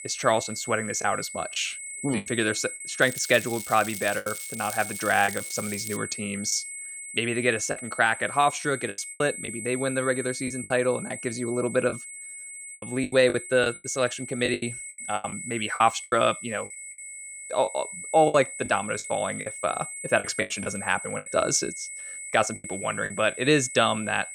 is Charleston sweating this out as much? Mm. Do you figure their strength of schedule would probably be better to not have the drag of some of these newer teams? Maybe they get a second crack at Hofstra, get a split. Maybe they win the regular season title, and that gives you a little bit of of leeway with the the selection committee. Um, maybe Hofstra, you know. All, all, all like the dominoes falling if uh if that expansion doesn't happen when it does it's got some people wondering but it is dumb that